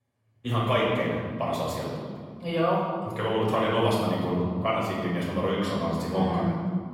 ihan kaikkein paras asiantuntija. Joo, mutta kyllä mä luulen, että niin kun kanansiipimies numero yksi on Anssi Honkanen.